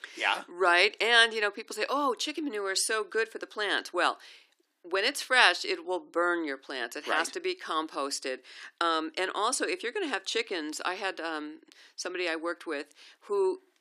yeah. Right. And, you know, people say, oh, chicken manure is so good for the plants. Well, when it's fresh, it will burn your plants. It right. has to be composted. Um, and also, if you're going to have chickens, I had um, somebody I worked with who